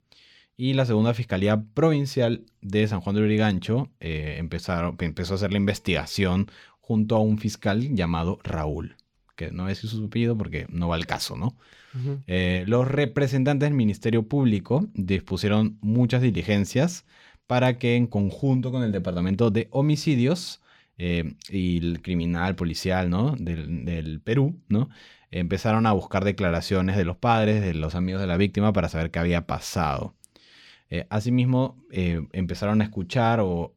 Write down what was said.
Y la Segunda Fiscalía Provincial de San Juan de Urigancho eh, empezó a hacer la investigación junto a un fiscal llamado Raúl. Que no es su supuesto porque no va al caso, ¿no? Uh-huh. Eh, los representantes del Ministerio Público dispusieron muchas diligencias para que en conjunto con el Departamento de Homicidios eh, y el criminal policial ¿no? del, del Perú, ¿no? Empezaron a buscar declaraciones de los padres, de los amigos de la víctima para saber qué había pasado. Eh, asimismo, eh, empezaron a escuchar o